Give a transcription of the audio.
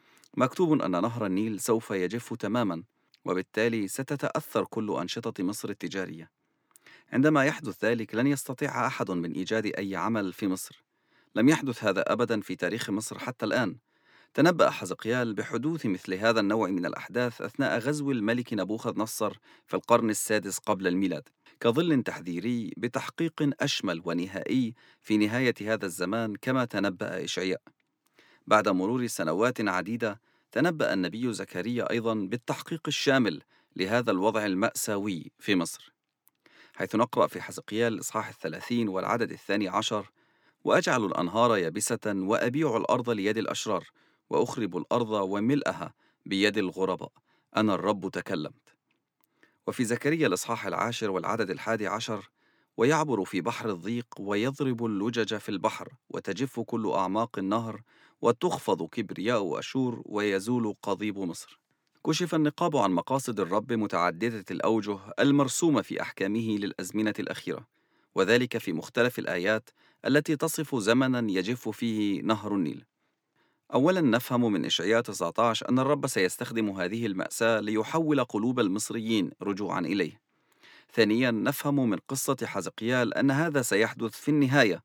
مكتوب أن نهر النيل سوف يجف تماما وبالتالي ستتأثر كل أنشطة مصر التجارية. عندما يحدث ذلك لن يستطيع أحد من إيجاد أي عمل في مصر. لم يحدث هذا أبدا في تاريخ مصر حتى الآن. تنبأ حزقيال بحدوث مثل هذا النوع من الأحداث أثناء غزو الملك نبوخذ نصر في القرن السادس قبل الميلاد. كظل تحذيري بتحقيق أشمل ونهائي في نهاية هذا الزمان كما تنبأ إشعياء بعد مرور سنوات عديدة تنبأ النبي زكريا أيضا بالتحقيق الشامل لهذا الوضع المأساوي في مصر حيث نقرأ في حزقيال الإصحاح الثلاثين والعدد الثاني عشر وأجعل الأنهار يابسة وأبيع الأرض ليد الأشرار وأخرب الأرض وملأها بيد الغرباء أنا الرب تكلم وفي زكريا الاصحاح العاشر والعدد الحادي عشر ويعبر في بحر الضيق ويضرب اللجج في البحر وتجف كل اعماق النهر وتخفض كبرياء اشور ويزول قضيب مصر كشف النقاب عن مقاصد الرب متعدده الاوجه المرسومه في احكامه للازمنه الاخيره وذلك في مختلف الايات التي تصف زمنا يجف فيه نهر النيل أولا نفهم من إشعياء 19 أن الرب سيستخدم هذه المأساة ليحول قلوب المصريين رجوعا إليه ثانيا نفهم من قصة حزقيال أن هذا سيحدث في النهاية